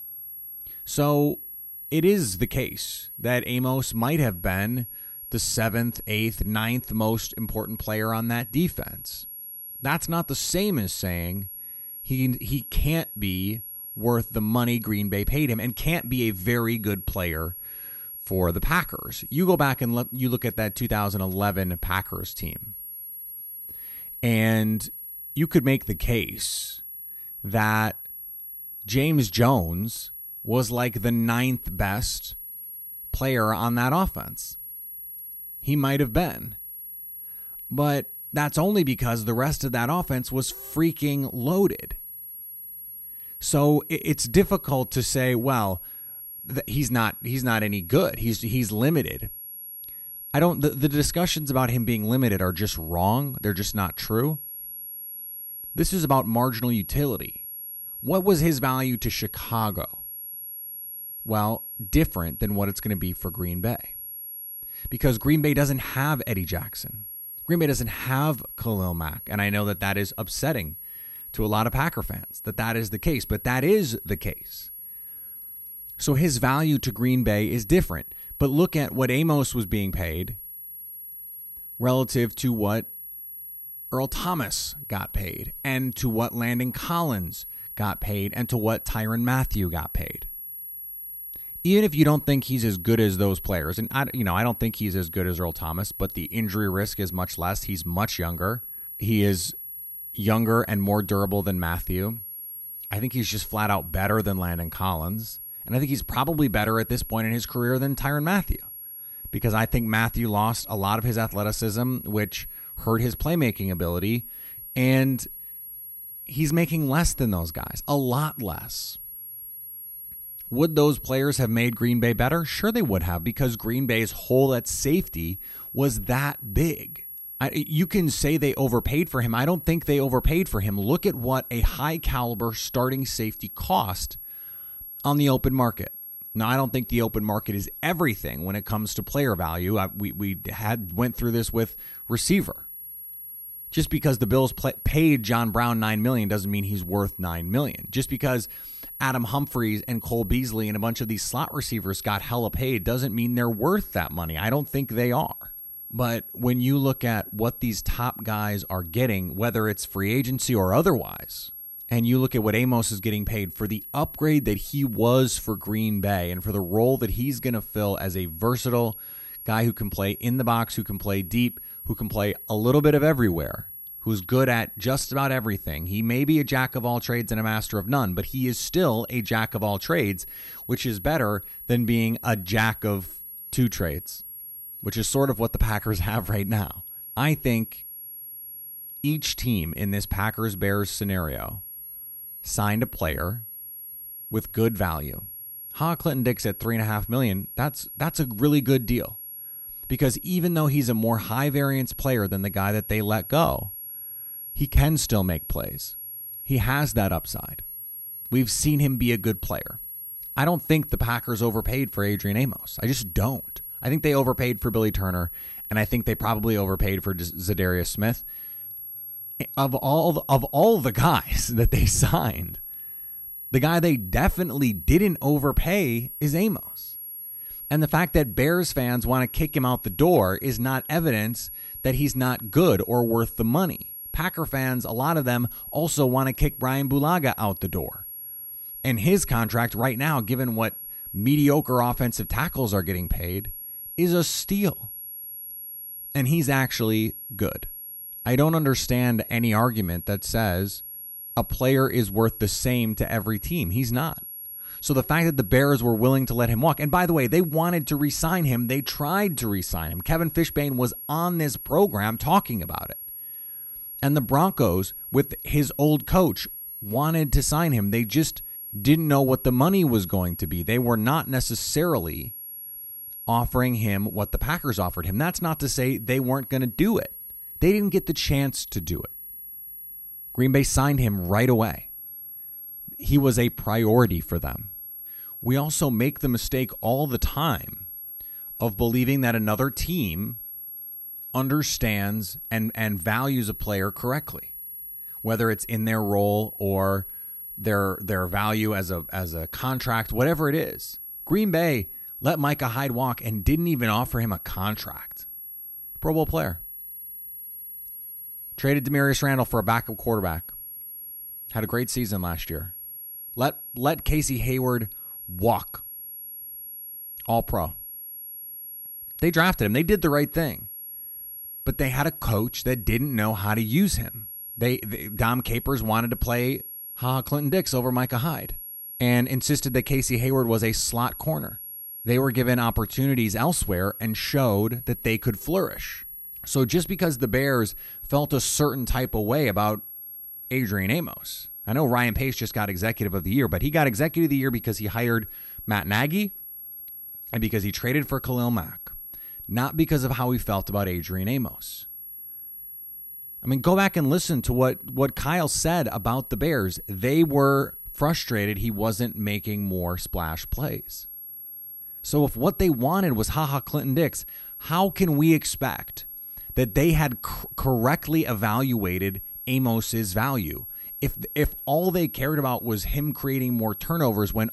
So it is the case that Amos might have been the seventh, eighth, ninth most important player on that defense. That's not the same as saying. He, he can't be worth the money Green Bay paid him and can't be a very good player for the Packers. You go back and look, you look at that 2011 Packers team, and you could make the case that James Jones was like the ninth best player on that offense. He might have been, but. That's only because the rest of that offense was freaking loaded. So it's difficult to say. Well, he's not—he's not any good. He's—he's he's limited. I don't—the the discussions about him being limited are just wrong. They're just not true. This is about marginal utility. What was his value to Chicago? Well, different than what it's going to be for Green Bay, because Green Bay doesn't have Eddie Jackson. Green Bay doesn't have Khalil Mack, and I know that that is upsetting to a lot of Packer fans that that is the case, but that is the case. So his value to Green Bay is different. But look at what Amos was being paid relative to what Earl Thomas got paid and to what Landon Collins got paid and to what Tyron Matthew got paid. Even if you don't think he's as good as those players, and I, you know I don't think he's as good as Earl Thomas, but the injury risk is much less. He's much younger. He is younger and more durable than Matthew. I think he's just flat out better than Landon Collins, and I think he's probably better at this point in his career than Tyron Matthew, because I think Matthew lost a lot of his athleticism, which hurt his playmaking ability, and he's making less than those guys, a lot less. Would those players have made Green Bay better? Sure, they would have, because Green Bay's hole at safety was that big. I, you can say they overpaid for him. I don't think they overpaid for him. Look at what a high caliber starting safety cost on the open market. Now, I don't think the open market is everything when it comes to player value. I, we we had went through this with receiver. Just because the bills paid John Brown nine million doesn't mean he's worth nine million. Just because Adam Humphreys and Cole Beasley and a bunch of these slot receivers got hella paid doesn't mean they're worth that money. I don't think they are. But when you look at what these top guys are getting, whether it's free agency or otherwise, and you look at what Amos is getting paid for the upgrade that he was for Green Bay and for the role that he's going to fill as a versatile. Guy who can play in the box, who can play deep, who can play a little bit of everywhere, who's good at just about everything. He may be a jack of all trades and a master of none, but he is still a jack of all trades, which is better than being a jack of two trades, which is sort of what the Packers have right now. I think each team in this Packers Bears scenario signed a player with good value. Ha Clinton Dix at three and a half million, that's that's a really good deal because even though he's a more high variance player than the guy that they let go he can still make plays he has that upside we've seen him be a good player i don't think the packers overpaid for adrian amos i just don't i think they overpaid for billy turner and i think they probably overpaid for zadarius smith of all the, of all the guys that they signed the guy they definitely didn't overpay is amos and the fact that Bears fans want to kick him out the door is not evidence that he's not good or worth the money. Packer fans, a lot of them, also want to kick Brian Bulaga out the door. And his contract right now, given what mediocre offensive tackles are getting paid, is a steal. And he's actually good. I don't understand any argument that says a player is worth the same to every team. He's not. So, the fact that the Bears were willing to let him walk, and by the way, they wanted to re sign him. They tried to re sign him. Kevin Fishbane was on this program talking about it. And the Broncos, with his old coach, wanted to sign him. They just didn't know what the money was going to be. They were not necessarily offering him what the Packers offered him. That's not to say they weren't going to do it, they didn't get the chance to do it. Green Bay signed him right away, he was a priority for them. We also make the mistake all the time of believing that another team understands and, and values a player correctly. Whether it's in their role or their their value as a as a contract, whatever it is. Green Bay let Micah Hyde walk and didn't even offer him a contract. Pro bowl player. Traded Demarius Randall for a backup quarterback. Had a great season last year. Let, let Casey Hayward Walk. All pro. They drafted him. They did the right thing, but they had a coach that didn't know how to use him. They, they Dom Capers wanted to play Ha Clinton Dix over Micah Hyde and insisted that Casey Hayward was a slot corner. They were given opportunities elsewhere and showed that they could flourish. So just because the Bears felt a certain type of way about Adrian Amos. I know Ryan Pace just got executive of the year, but he got executive of the year because he hired Matt Nagy and because he traded for Khalil Mack, not because of how he felt about Adrian Amos. I mean, go back and listen to what, what Kyle said about the Bears. They were frustrated he wasn't making more splash plays. So, if what they wanted was haha Clinton Dix, how can we expect that they had co- correctly evaluated Amos's value? If, if all they cared about was him creating more turnovers, when